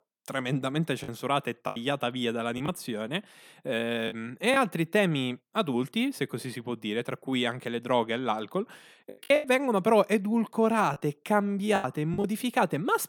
Tremendamente censurata e tagliata via dall'animazione, ehm, e altri temi adulti, se così si può dire, tra cui anche le droghe e l'alcol, che vengono però edulcorate, cambiate, modificate, ma